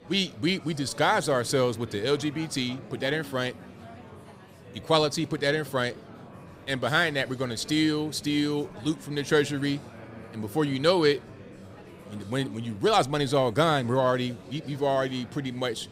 We, we we disguise ourselves with the LGBT, put that in front. Equality, put that in front. And behind that, we're going to steal, steal, loot from the treasury. And before you know it, when, when you realize money's all gone, we're already, we, we've already pretty much